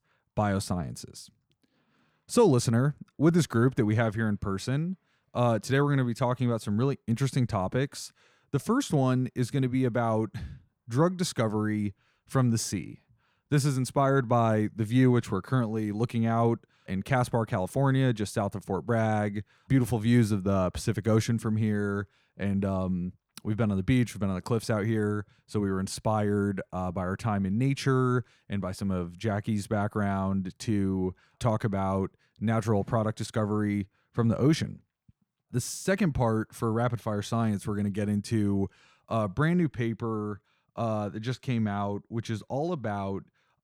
Biosciences. So, listener, with this group that we have here in person, uh, today we're going to be talking about some really interesting topics. The first one is going to be about drug discovery from the sea. This is inspired by the view which we're currently looking out in Caspar, California, just south of Fort Bragg. Beautiful views of the Pacific Ocean from here. And, um, We've been on the beach, we've been on the cliffs out here. So, we were inspired uh, by our time in nature and by some of Jackie's background to talk about natural product discovery from the ocean. The second part for rapid fire science, we're going to get into a brand new paper uh, that just came out, which is all about